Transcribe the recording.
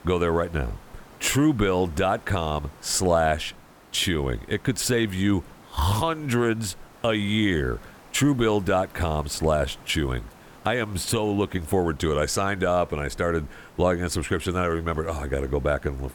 go there right now truebill.com chewing it could save you hundreds a year truebill.com chewing i am so looking forward to it i signed up and i started logging in subscription then i remembered oh i gotta go back and